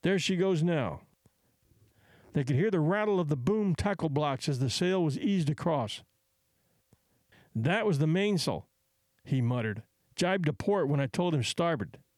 There she goes now." They could hear the rattle of the boom tackle blocks as the sail was eased across. "That was the mainsail," he muttered, "Jibed to port when I told him starboard."